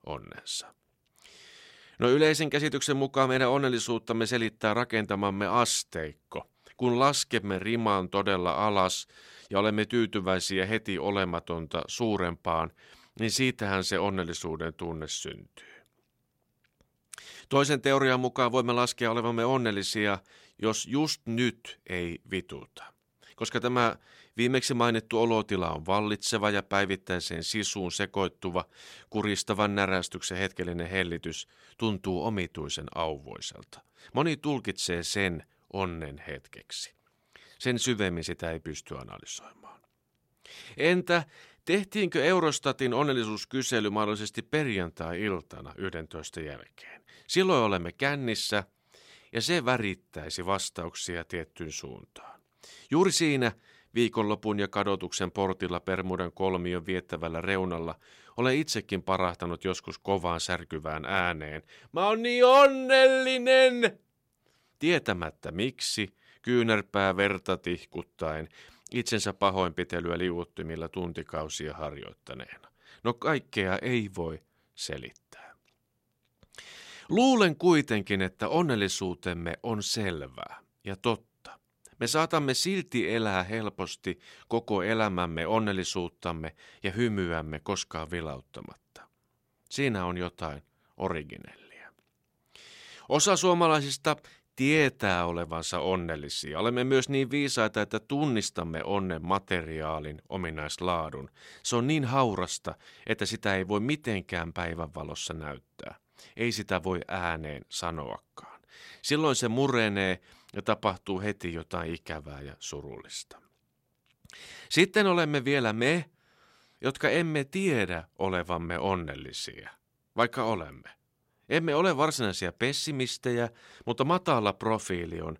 onnensa. No yleisen käsityksen mukaan meidän onnellisuuttamme selittää rakentamamme asteikko, kun laskemme rimaan todella alas ja olemme tyytyväisiä heti olematonta suurempaan, niin siitähän se onnellisuuden tunne syntyy. Toisen teorian mukaan voimme laskea olevamme onnellisia, jos just nyt ei vituta. Koska tämä viimeksi mainittu olotila on vallitseva ja päivittäiseen sisuun sekoittuva, kuristavan närästyksen hetkellinen hellitys tuntuu omituisen auvoiselta. Moni tulkitsee sen Onnen hetkeksi. Sen syvemmin sitä ei pysty analysoimaan. Entä, tehtiinkö Eurostatin onnellisuuskysely mahdollisesti perjantai-iltana 11 jälkeen? Silloin olemme kännissä ja se värittäisi vastauksia tiettyyn suuntaan. Juuri siinä, viikonlopun ja kadotuksen portilla, Permuuden kolmion viettävällä reunalla, olen itsekin parahtanut joskus kovaan särkyvään ääneen. Mä oon niin onnellinen! Tietämättä miksi, kyynärpää verta tihkuttaen, itsensä pahoinpitelyä liuottimilla tuntikausia harjoittaneena. No, kaikkea ei voi selittää. Luulen kuitenkin, että onnellisuutemme on selvää ja totta. Me saatamme silti elää helposti koko elämämme onnellisuuttamme ja hymyämme koskaan vilauttamatta. Siinä on jotain originelliä. Osa suomalaisista tietää olevansa onnellisia. Olemme myös niin viisaita, että tunnistamme onnen materiaalin ominaislaadun. Se on niin haurasta, että sitä ei voi mitenkään päivänvalossa näyttää. Ei sitä voi ääneen sanoakaan. Silloin se murenee ja tapahtuu heti jotain ikävää ja surullista. Sitten olemme vielä me, jotka emme tiedä olevamme onnellisia, vaikka olemme. Emme ole varsinaisia pessimistejä, mutta matala profiili on